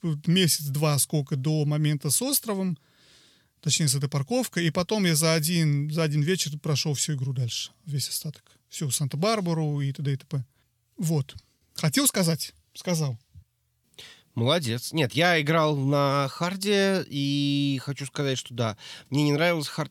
месяц-два сколько до момента с островом. Точнее, с этой парковкой, и потом я за один, за один вечер прошел всю игру дальше. Весь остаток. Все, Санта-Барбару и т.д. и т.п. Вот. Хотел сказать сказал. Молодец. Нет, я играл на харде, и хочу сказать, что да, мне не нравился